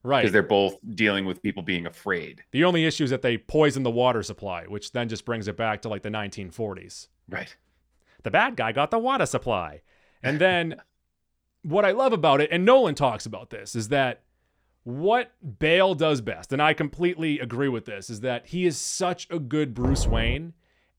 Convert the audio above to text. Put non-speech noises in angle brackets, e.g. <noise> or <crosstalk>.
because they're both dealing with people being afraid the only issue is that they poison the water supply which then just brings it back to like the 1940s right the bad guy got the water supply and then <laughs> what I love about it and Nolan talks about this is that what bale does best and i completely agree with this is that he is such a good bruce wayne